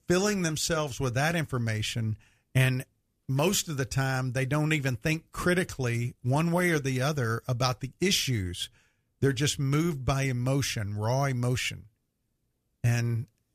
filling themselves with that information. And most of the time, they don't even think critically one way or the other about the issues. They're just moved by emotion, raw emotion. And